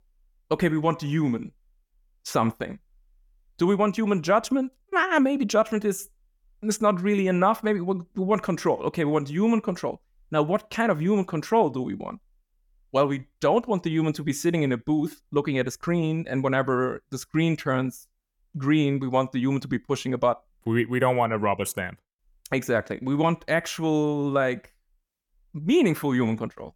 okay we want the human Something. Do we want human judgment? Ah, maybe judgment is, is not really enough. Maybe we, we want control. Okay, we want human control. Now, what kind of human control do we want? Well, we don't want the human to be sitting in a booth looking at a screen. And whenever the screen turns green, we want the human to be pushing a button. We, we don't want to rob a rubber stamp. Exactly. We want actual, like, meaningful human control.